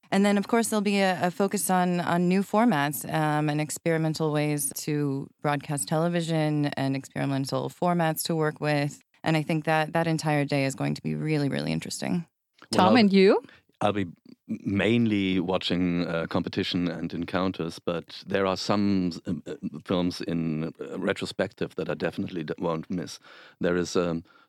And then, of course, there'll be a, a focus on, on new formats um, and experimental ways to broadcast television and experimental formats to work with. And I think that that entire day is going to be really, really interesting. Well, Tom, I'll, and you? I'll be mainly watching uh, competition and encounters, but there are some uh, films in retrospective that I definitely won't miss. There is a